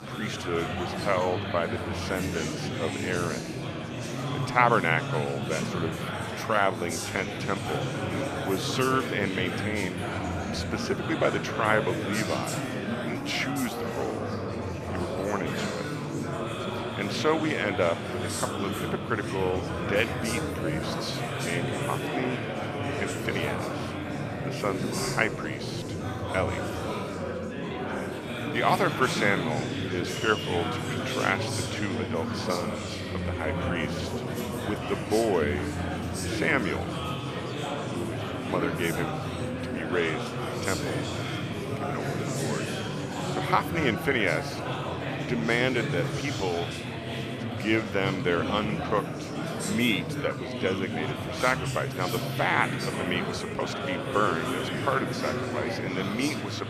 priesthood was held by the descendants of Aaron. The tabernacle, that sort of traveling tent temple, was served and maintained specifically by the tribe of Levi. You didn't choose the role, you were born into it. And so we end up with a couple of hypocritical, deadbeat priests named Hophni and Phinehas, the sons of the high priest, Eli. The author for Samuel is careful to contrast the two adult sons of the high priest with the boy Samuel, whose mother gave him to be raised at the temple, given over to the Lord. So Hophni and Phineas demanded that people give them their uncooked. Meat that was designated for sacrifice. Now, the fat of the meat was supposed to be burned as part of the sacrifice, and the meat was